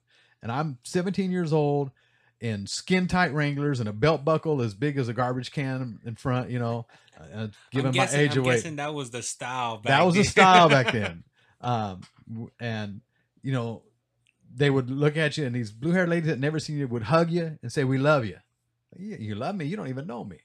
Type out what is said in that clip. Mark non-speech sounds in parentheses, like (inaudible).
and I'm 17 years old in skin-tight Wranglers and a belt buckle as big as a garbage can in front. You know, giving my age I'm away. That was the style. That was the style back that then. Was the style back then. (laughs) um, and you know they would look at you and these blue haired ladies that never seen you would hug you and say, we love you. You love me. You don't even know me.